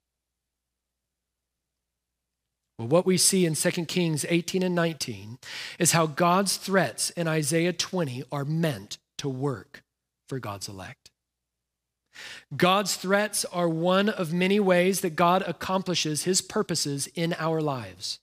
Well, what we see in Second Kings 18 and 19 is how God's threats in Isaiah 20 are meant to work for God's elect. God's threats are one of many ways that God accomplishes his purposes in our lives.